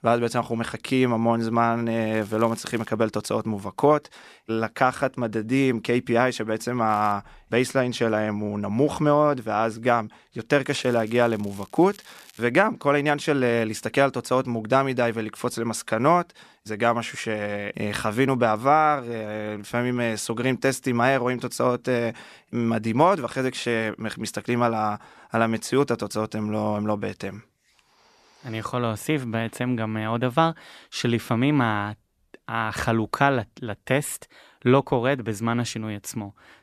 ואז בעצם אנחנו מחכים המון זמן ולא מצליחים לקבל תוצאות מובהקות. לקחת מדדים kpi שבעצם הבייסליין שלהם הוא נמוך מאוד ואז גם יותר קשה להגיע למובהקות וגם כל העניין של להסתכל על תוצאות מוקדם מדי ולקפוץ למסקנות זה גם משהו שחווינו בעבר לפעמים סוגרים טסטים מהר רואים תוצאות מדהימות ואחרי זה כשמסתכלים על על המציאות התוצאות הן לא, לא בהתאם. אני יכול להוסיף בעצם גם עוד דבר, שלפעמים החלוקה לטסט לא קורית בזמן השינוי עצמו.